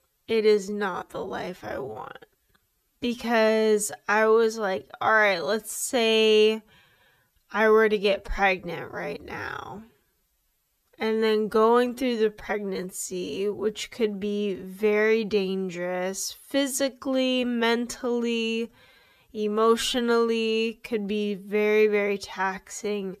it is not the life i want because i was like all right let's say i were to get pregnant right now and then going through the pregnancy which could be very dangerous physically mentally emotionally could be very very taxing